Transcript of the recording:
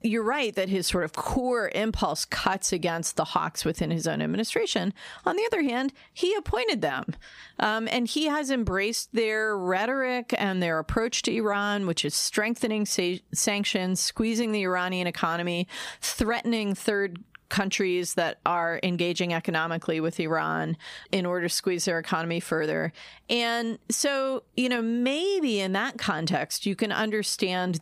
you're right that his sort of core impulse cuts against the hawks within his own administration. On the other hand, he appointed them. Um, and he has embraced their rhetoric and their approach to Iran, which is strengthening sa- sanctions, squeezing the Iranian economy, threatening third countries that are engaging economically with Iran in order to squeeze their economy further. And so, you know, maybe in that context, you can understand